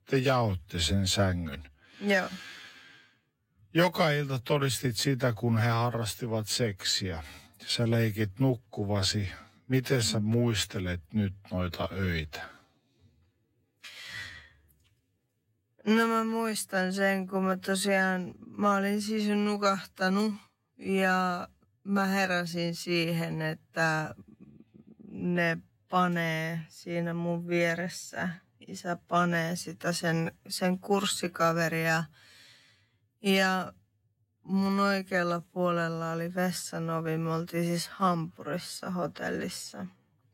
te jaotte sen sängyn. Joo. Joka ilta todistit sitä, kun he harrastivat seksiä. Sä leikit nukkuvasi. Miten sä muistelet nyt noita öitä? No mä muistan sen, kun mä tosiaan, mä olin siis nukahtanut ja mä heräsin siihen, että ne panee siinä mun vieressä. Isä panee sitä sen, sen kurssikaveria. Ja mun oikealla puolella oli vessanovi. Me oltiin siis hampurissa hotellissa.